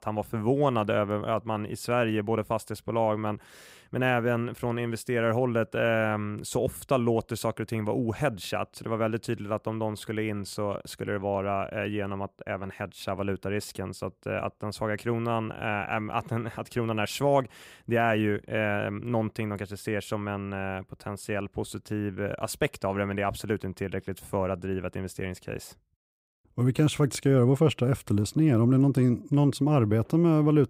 han var förvånad över att man i Sverige både fastighetsbolag men men även från investerarhållet eh, så ofta låter saker och ting vara o så Det var väldigt tydligt att om de skulle in så skulle det vara eh, genom att även hedga valutarisken. Så att, eh, att, den svaga kronan, eh, att, den, att kronan är svag, det är ju eh, någonting de kanske ser som en eh, potentiell positiv aspekt av det. Men det är absolut inte tillräckligt för att driva ett investeringscase. Och vi kanske faktiskt ska göra vår första efterlysning, om det är någon som arbetar med